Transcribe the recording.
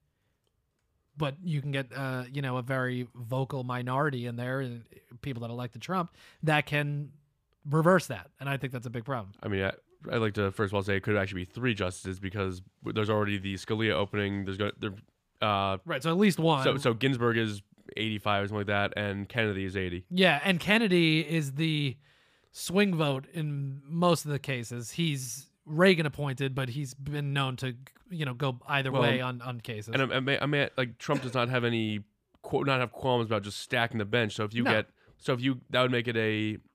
But you can get, uh, you know, a very vocal minority in there, and people that elected Trump that can reverse that, and I think that's a big problem. I mean, I would like to first of all say it could actually be three justices because there's already the Scalia opening. There's go, there. Uh, right. So at least one. So so Ginsburg is 85, or something like that, and Kennedy is 80. Yeah, and Kennedy is the swing vote in most of the cases he's reagan appointed but he's been known to you know go either well, way on on cases and i mean like trump does not have any quote not have qualms about just stacking the bench so if you no. get so if you that would make it a